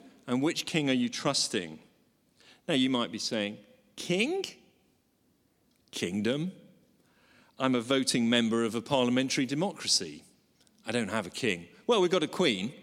and which king are you trusting? Now you might be saying, king? Kingdom. I'm a voting member of a parliamentary democracy. I don't have a king. Well, we've got a queen,